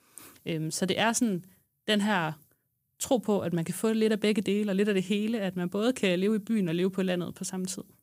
Øh, så det er sådan den her tro på, at man kan få lidt af begge dele og lidt af det hele, at man både kan leve i byen og leve på landet på samme tid.